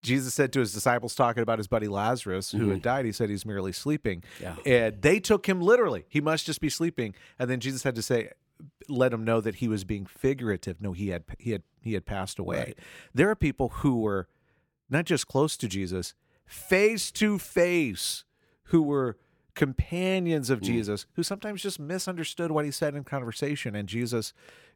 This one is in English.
Jesus said to his disciples, talking about his buddy Lazarus who mm-hmm. had died. He said he's merely sleeping, yeah. and they took him literally. He must just be sleeping. And then Jesus had to say, let him know that he was being figurative. No, he had he had he had passed away. Right. There are people who were. Not just close to Jesus, face to face, who were companions of mm-hmm. Jesus, who sometimes just misunderstood what he said in conversation, and Jesus,